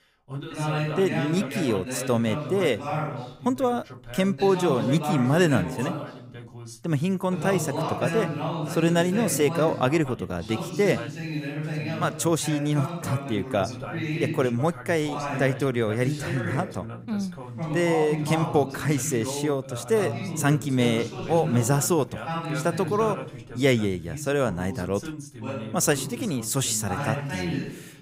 で2期を務めて本当は憲法上2期までなんですよ、ね、でも貧困対策とかでそれなりの成果を上げることができて、まあ、調子に乗ったっていうかいやこれもう一回大統領をやりたいなと、うん、で憲法改正しようとして3期目を目指そうとしたところいやいやいやそれはないだろうと、まあ、最終的に阻止されたっていう